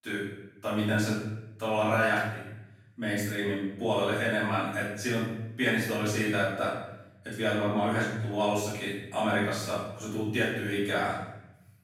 tai miten se tavallaan räjähti mainstreamin puolelle enemmän. Et siinä on pieni story siitä, että et vielä varmaan 90-luvun alussakin Amerikassa, kun se tuut tiettyä ikää,